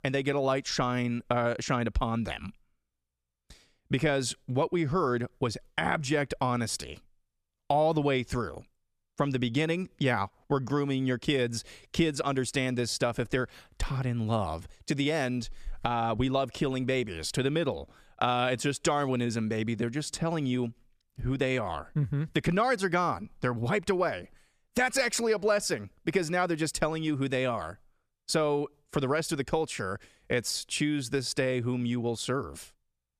and they get a light shine, uh, shine upon them. Because what we heard was abject honesty all the way through. From the beginning, yeah, we're grooming your kids. Kids understand this stuff if they're taught in love. To the end, uh, we love killing babies. To the middle, uh, it's just Darwinism, baby. They're just telling you who they are. Mm-hmm. The canards are gone, they're wiped away. That's actually a blessing because now they're just telling you who they are. So for the rest of the culture, it's choose this day whom you will serve.